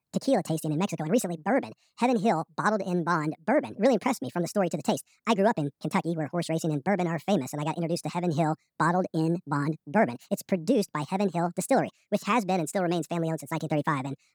tequila tasting in Mexico and recently bourbon, Heaven Hill Bottled in Bond bourbon it really impressed me from the story to the taste. I grew up in Kentucky where horse racing and bourbon are famous and I got introduced to Heaven Hill Bottled in Bond bourbon. It's produced by Heaven Hill Distillery, which has been and still remains family owned since 1935. And